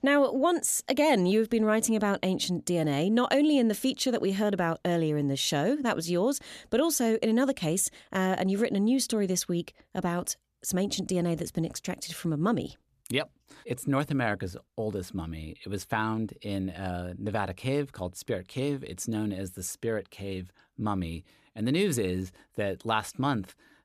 Now, once again, you've been writing about ancient DNA, not only in the feature that we heard about earlier in the show, that was yours, but also in another case, uh, and you've written a news story this week about some ancient DNA that's been extracted from a mummy. Yep. It's North America's oldest mummy. It was found in a Nevada cave called Spirit Cave. It's known as the Spirit Cave mummy. And the news is that last month,